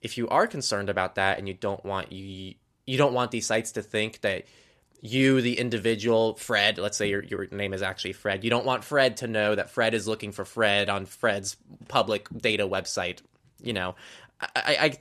if you are concerned about that and you don't want you you don't want these sites to think that you the individual fred let's say your, your name is actually fred you don't want fred to know that fred is looking for fred on fred's public data website you know I, I